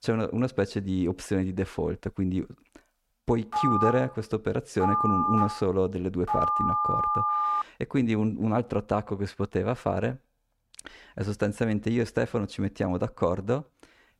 c'è una, una specie di opzione di default, quindi puoi chiudere questa operazione con un, una solo delle due parti in accordo. E quindi un, un altro attacco che si poteva fare è sostanzialmente io e Stefano ci mettiamo d'accordo